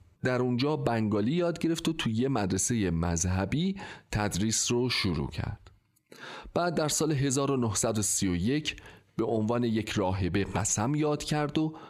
در اونجا بنگالی یاد گرفت و توی یه مدرسه مذهبی تدریس رو شروع کرد بعد در سال 1931 به عنوان یک راهبه قسم یاد کرد و